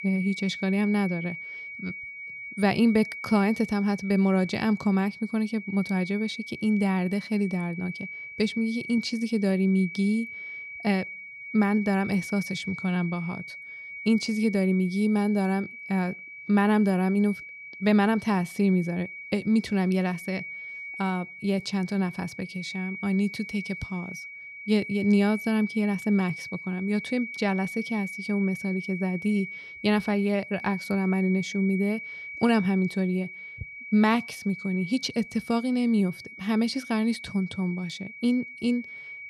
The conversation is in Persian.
هیچ اشکالی هم نداره و, و این به کلاینت هم حتی به مراجعه هم کمک میکنه که متوجه بشه که این درده خیلی دردناکه بهش میگی که این چیزی که داری میگی من دارم احساسش میکنم باهات. این چیزی که داری میگی من دارم منم دارم اینو به منم تاثیر میذاره میتونم یه لحظه یه چند تا نفس بکشم I need to take a pause یه, یه، نیاز دارم که یه لحظه مکس بکنم یا توی جلسه که هستی که اون مثالی که زدی یه نفر یه عکس عملی نشون میده اونم همینطوریه مکس میکنی هیچ اتفاقی نمیفته همه چیز قرار نیست تون تون باشه این این